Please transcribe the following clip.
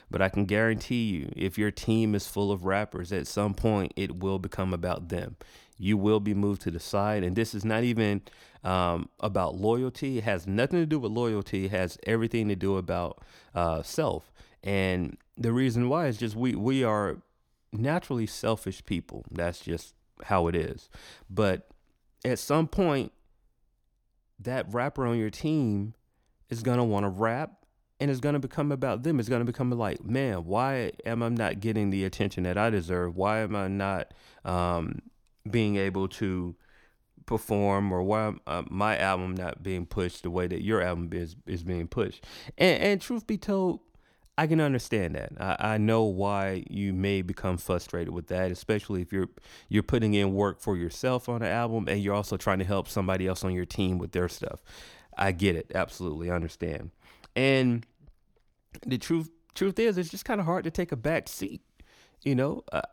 But I can guarantee you, if your team is full of rappers, at some point it will become about them. You will be moved to the side. And this is not even um, about loyalty, it has nothing to do with loyalty, it has everything to do about uh, self. And the reason why is just we we are naturally selfish people. That's just how it is. But at some point, that rapper on your team is gonna want to rap, and it's gonna become about them. It's gonna become like, man, why am I not getting the attention that I deserve? Why am I not um, being able to perform, or why am, uh, my album not being pushed the way that your album is is being pushed? And, and truth be told. I can understand that. I, I know why you may become frustrated with that, especially if you're you're putting in work for yourself on an album and you're also trying to help somebody else on your team with their stuff. I get it. Absolutely, I understand. And the truth truth is, it's just kind of hard to take a back seat. You know,